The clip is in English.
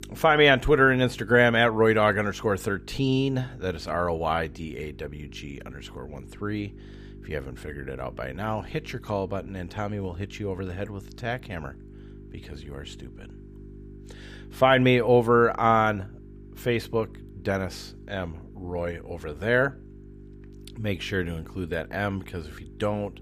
Find me on Twitter and Instagram at Roy underscore 13. That is R O Y D-A-W-G underscore 13. If you haven't figured it out by now, hit your call button and Tommy will hit you over the head with a tack hammer because you are stupid. Find me over on Facebook, Dennis M. Roy over there. Make sure to include that M because if you don't,